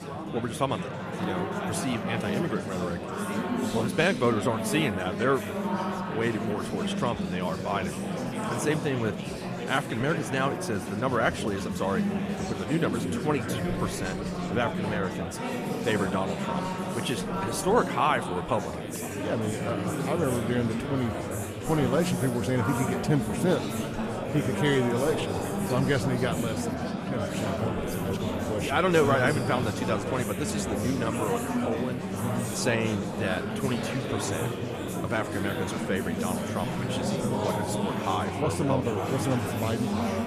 what we're just talking about—the you know perceived anti-immigrant rhetoric. Well, Hispanic voters aren't seeing that. They're weighted more towards Trump than they are Biden. And same thing with African Americans. Now it says the number actually is—I'm sorry—to put the new numbers, twenty-two percent of African Americans. Favor Donald Trump, which is a historic high for Republicans. Yeah, I mean, uh, I remember during the twenty twenty election, people were saying if he could get ten percent, he could carry the election. So I'm guessing he got less than ten percent while I was asking that question. Yeah, I don't know, right? I haven't found the two thousand twenty, but this is the new number or they're polling, mm-hmm. saying that twenty two percent of African Americans are favoring Donald Trump, which is like a historic high for What's the number? What's the number for Biden?